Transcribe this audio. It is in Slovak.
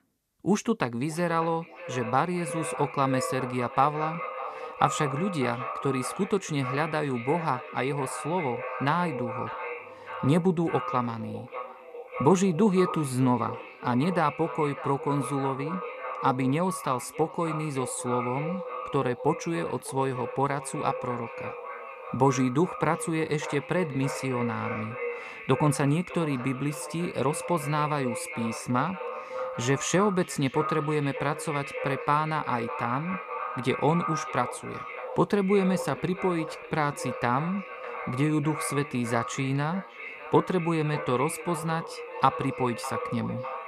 Už tu tak vyzeralo, že Bar Jezus oklame Sergia Pavla, avšak ľudia, ktorí skutočne hľadajú Boha a jeho slovo, nájdu ho. Nebudú oklamaní. Boží duch je tu znova a nedá pokoj prokonzulovi, aby neostal spokojný so slovom, ktoré počuje od svojho poradcu a proroka. Boží duch pracuje ešte pred misionármi. Dokonca niektorí biblisti rozpoznávajú z písma, že všeobecne potrebujeme pracovať pre pána aj tam, kde on už pracuje. Potrebujeme sa pripojiť k práci tam, kde ju duch svetý začína, potrebujeme to rozpoznať a pripojiť sa k nemu.